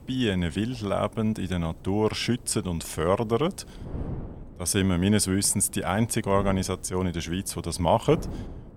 wild in der Natur schützen und fördern. Und das sind wir meines Wissens die einzige Organisation in der Schweiz, die das macht.